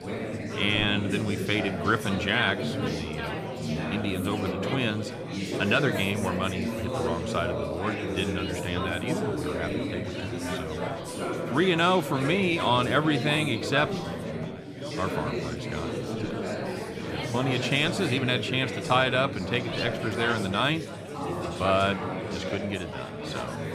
And then we faded Griffin Jacks and the uh, Indians over the twins. another game where money hit the wrong side of the board didn't understand that either, but we were happy to take advantage. So 3 and0 for me on everything except, our farm play scott it uh, we they had plenty of chances even had a chance to tie it up and take it to extras there in the ninth but just couldn't get it done so